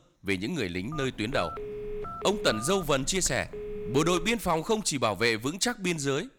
về những người lính nơi tuyến đầu. Ông Tần Dâu Vân chia sẻ, bộ đội biên phòng không chỉ bảo vệ vững chắc biên giới